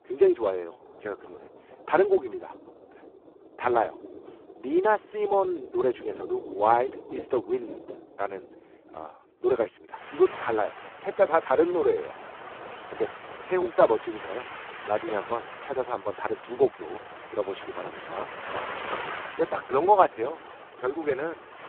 굉장히 좋아해요. 제가 그 노래. 다른 곡입니다. 달라요. 니나 시몬 노래 중에서도 "wild is the wind" 라는 어, 노래가 있습니다. 이것도 달라요. 셋다다 다 다른 노래예요. 음, 근데 세곡다 멋지니까요. 나중에 한번 찾아서 한번 다른 두 곡도 들어보시기 바랍니다. 이제 딱 그런 것 같아요. 결국에는